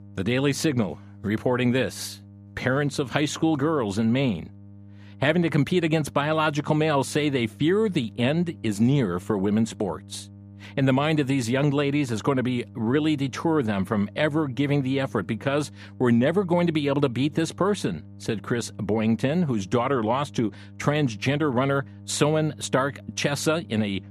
The Daily Signal reporting this. Parents of high school girls in Maine having to compete against biological males say they fear the end is near for women's sports in the mind of these young ladies is going to be really deter them from ever giving the effort because we're never going to be able to beat this person said Chris Boyington, whose daughter lost to transgender runner Soren Stark Chessa in a